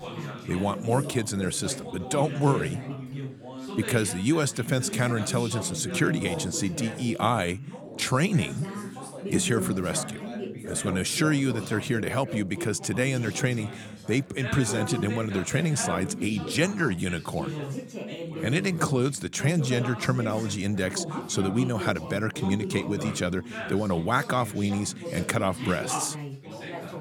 They want more kids in their system. But don't worry because the US Defense Counterintelligence and Security Agency, DEI training, is here for the rescue. I just want to assure you that they're here to help you because today in their training, they presented in one of their training slides a gender unicorn and it includes the transgender terminology index so that we know how to better communicate with each other they want to whack off weenies and cut off breasts